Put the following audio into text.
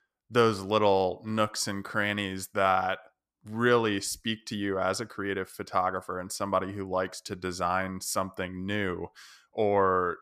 those little nooks and crannies that really speak to you as a creative photographer and somebody who likes to design something new or